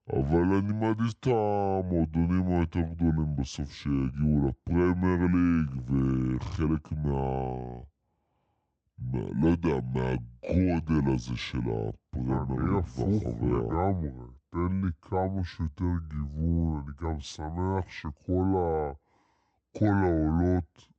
אבל אני מעדיץ את המועדונים היותר גדולים בסוף שיגיעו לפרמייר ליג, וחלק מה... מה... לא יודע, מהגודל הזה של הפרמייר ליג. אני הפוך והחבר'ה. לגמרי, תן לי כמה שיותר גיוון, אני גם שמח שכל ה... העולות